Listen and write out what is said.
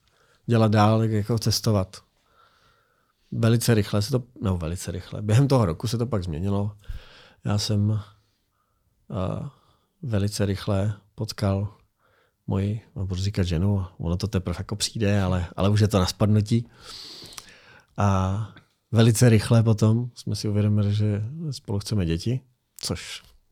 Dělat dál, tak jako cestovat. Velice rychle se to. No, velice rychle. Během toho roku se to pak změnilo. Já jsem uh, velice rychle potkal moji, no, budu říkat, ženu. Ono to teprve jako přijde, ale ale už je to na spadnutí. A velice rychle potom jsme si uvědomili, že spolu chceme děti. Což